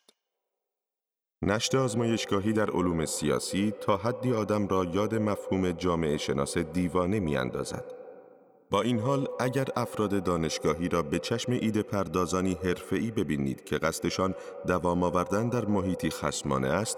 نشت آزمایشگاهی در علوم سیاسی تا حدی آدم را یاد مفهوم جامعه شناسه دیوانه می اندازد. با این حال اگر افراد دانشگاهی را به چشم ایده پردازانی حرفه‌ای ببینید که قصدشان دوام آوردن در محیطی خسمانه است،